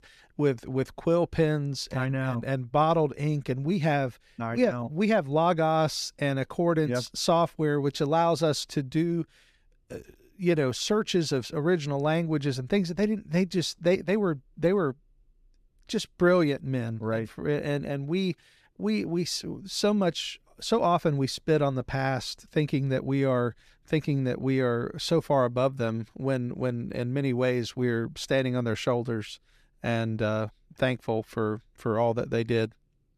with, with quill pens, and, I know. and, and bottled ink, and we have, I yeah, know. we have Logos and Accordance yep. software, which allows us to do, uh, you know, searches of original languages and things that they didn't, they just they, they were they were, just brilliant men, right? And and we, we we so much. So often we spit on the past, thinking that we are thinking that we are so far above them. When, when in many ways we are standing on their shoulders, and uh, thankful for for all that they did.